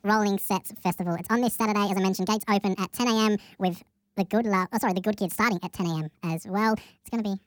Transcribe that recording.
Rolling sets festival, it's on this Saturday, as I mentioned, gates open at 10 a.m. with the good love. Oh, sorry, the good kids starting at 10 a.m. as well. It's going to be